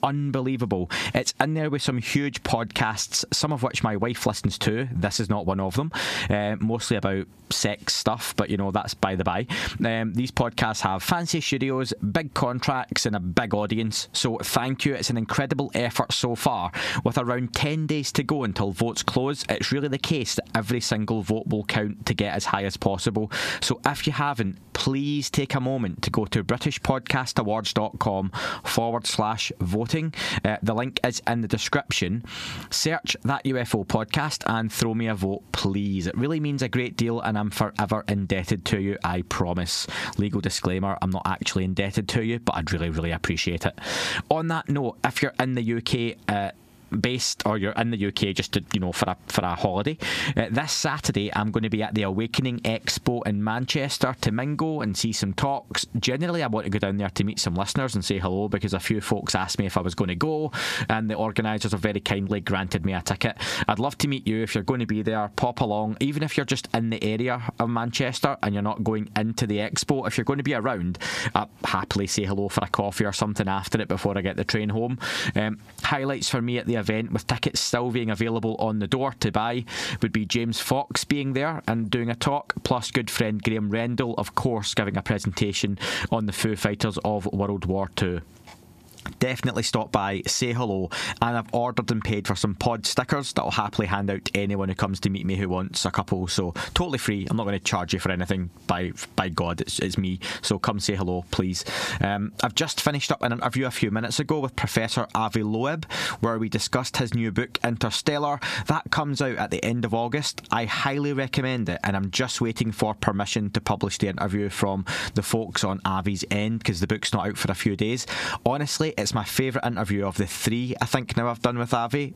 unbelievable it's in there with some huge podcasts some of which my wife listens to this is not one of them uh, mostly about sex stuff but you know that's by the by um, these podcasts have fancy studios big contracts and a big audience so thank you it's an incredible effort so far with around 10 days to go until votes close it's really the case that every single vote will count to get as high as possible so if you haven't please take a moment to go to britishpodcastawards.com forward slash voting uh, the link is in the description Search that UFO podcast and throw me a vote, please. It really means a great deal, and I'm forever indebted to you. I promise. Legal disclaimer I'm not actually indebted to you, but I'd really, really appreciate it. On that note, if you're in the UK, uh, Based or you're in the UK just to you know for a for a holiday. Uh, this Saturday I'm going to be at the Awakening Expo in Manchester to mingle and see some talks. Generally, I want to go down there to meet some listeners and say hello because a few folks asked me if I was going to go, and the organisers have very kindly granted me a ticket. I'd love to meet you if you're going to be there. Pop along even if you're just in the area of Manchester and you're not going into the expo. If you're going to be around, I happily say hello for a coffee or something after it before I get the train home. Um, Highlights for me at the event with tickets still being available on the door to buy would be James Fox being there and doing a talk plus good friend Graham Rendell of course giving a presentation on the Foo Fighters of World War 2. Definitely stop by, say hello and I've ordered and paid for some pod stickers that I'll happily hand out to anyone who comes to meet me who wants a couple so totally free, I'm not going to charge you for anything. By, by god it's, it's me so come say hello please um i've just finished up an interview a few minutes ago with professor avi loeb where we discussed his new book interstellar that comes out at the end of august i highly recommend it and i'm just waiting for permission to publish the interview from the folks on avi's end because the book's not out for a few days honestly it's my favorite interview of the three i think now i've done with avi